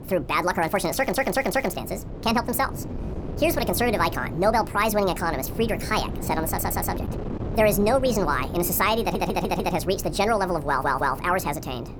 through bad luck or unfortunate circumstances, can't help themselves. Here's what a conservative icon, Nobel Prize winning economist Friedrich Hayek, said on the subject. There is no reason why, in a society that has reached the general level of wealth ours has attained,